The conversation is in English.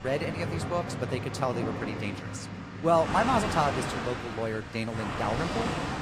read any of these books, but they could tell they were pretty dangerous. Well, my mazel tov is to local lawyer Dana Lynn Dalrymple